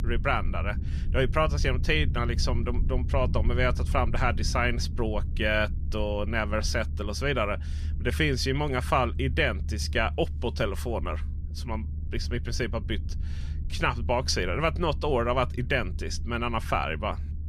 Rebrandade. Det har ju pratats om tiden liksom, de, de pratar om att vi har tagit fram det här designspråket. Och never Settle och så vidare. Men Det finns ju i många fall identiska Oppo-telefoner. Som man liksom i princip har bytt knappt baksida. Det har varit något år det har varit identiskt. men en annan färg bara.